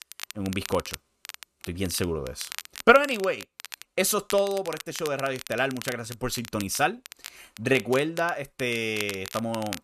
en un bizcocho. Estoy bien seguro de eso. Pero anyway, eso es todo por este show de radio estelar. Muchas gracias por sintonizar. Recuerda, este estamos